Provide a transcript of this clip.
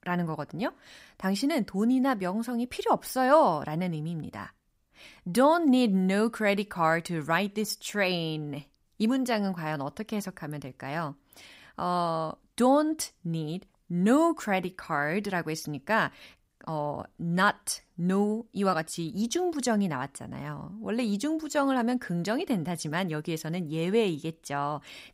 라는 거거든요. 당신은 돈이나 명성이 필요 없어요. 라는 의미입니다. Don't need no credit card to ride this train. 이 문장은 과연 어떻게 해석하면 될까요? 어, don't need no credit card 라고 했으니까, 어, not, no 이와 같이 이중부정이 나왔잖아요. 원래 이중부정을 하면 긍정이 된다지만, 여기에서는 예외이겠죠.